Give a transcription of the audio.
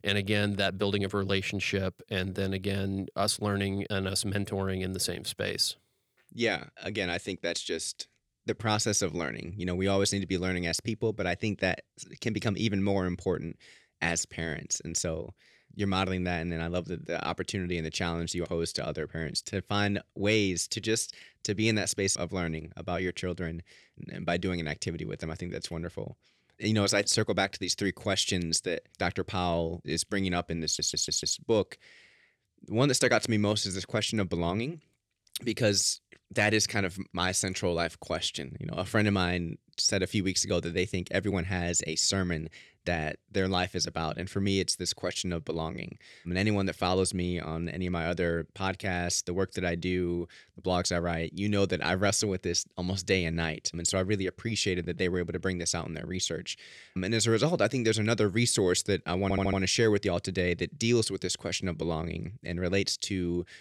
And again, that building of a relationship. And then again, us learning and us mentoring in the same space. Yeah. Again, I think that's just. The process of learning, you know, we always need to be learning as people, but I think that can become even more important as parents. And so you're modeling that. And then I love the, the opportunity and the challenge you pose to other parents to find ways to just to be in that space of learning about your children and, and by doing an activity with them. I think that's wonderful. And, you know, as I circle back to these three questions that Dr. Powell is bringing up in this book, the one that stuck out to me most is this question of belonging. Because that is kind of my central life question. You know, a friend of mine said a few weeks ago that they think everyone has a sermon that their life is about, and for me, it's this question of belonging. I and mean, anyone that follows me on any of my other podcasts, the work that I do, the blogs I write, you know that I wrestle with this almost day and night. I and mean, so I really appreciated that they were able to bring this out in their research. And as a result, I think there's another resource that I want to share with you all today that deals with this question of belonging and relates to.